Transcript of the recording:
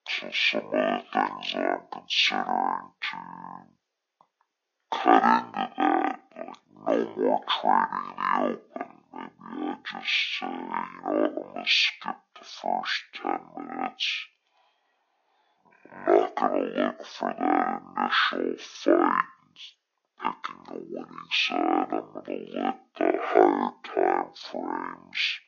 so some of the things that i'm considering to cut into that like no more trading in the open maybe i just say you know what i'm gonna skip the first 10 minutes mm-hmm. i'm not gonna look for that initial fight and Picking a winning side. I'm gonna let the higher time frames